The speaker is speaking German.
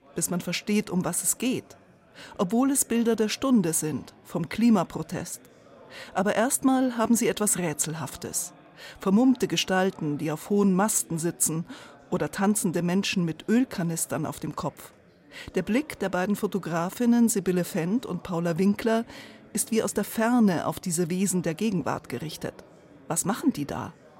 bis man versteht, um was es geht. Obwohl es Bilder der Stunde sind, vom Klimaprotest. Aber erstmal haben sie etwas Rätselhaftes. Vermummte Gestalten, die auf hohen Masten sitzen oder tanzende Menschen mit Ölkanistern auf dem Kopf. Der Blick der beiden Fotografinnen Sibylle Fendt und Paula Winkler ist wie aus der Ferne auf diese Wesen der Gegenwart gerichtet. Was machen die da?